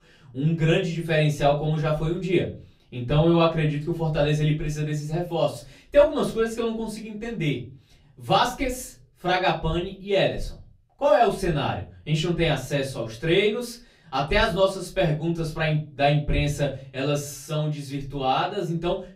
um grande diferencial como já foi um dia. Então eu acredito que o Fortaleza ele precisa desses reforços. Tem algumas coisas que eu não consigo entender. Vasquez, Fragapane e Ederson. Qual é o cenário? A gente não tem acesso aos treinos, até as nossas perguntas in- da imprensa elas são desvirtuadas, então